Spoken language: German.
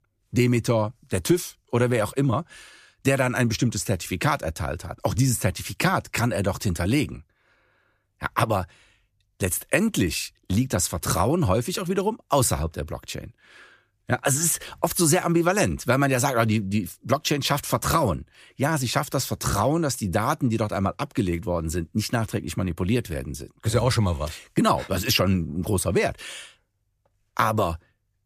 Demeter, der TÜV oder wer auch immer, der dann ein bestimmtes Zertifikat erteilt hat. Auch dieses Zertifikat kann er dort hinterlegen. Ja, aber letztendlich liegt das Vertrauen häufig auch wiederum außerhalb der Blockchain ja also es ist oft so sehr ambivalent weil man ja sagt die die Blockchain schafft Vertrauen ja sie schafft das Vertrauen dass die Daten die dort einmal abgelegt worden sind nicht nachträglich manipuliert werden sind das ist ja auch schon mal was genau das ist schon ein großer Wert aber